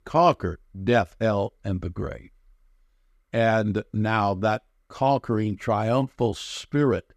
conquered death, hell, and the grave. And now that conquering, triumphal spirit